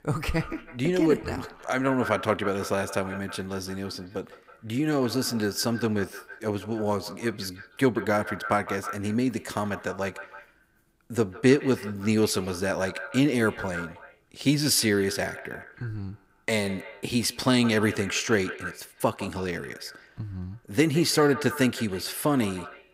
okay. Do you I know what? now I don't know if I talked to you about this last time. We mentioned Leslie Nielsen, but do you know I was listening to something with it was well, it was Gilbert Gottfried's podcast, and he made the comment that like. The bit with Nielsen was that, like, in Airplane, he's a serious actor mm-hmm. and he's playing everything straight and it's fucking hilarious. Mm-hmm. Then he started to think he was funny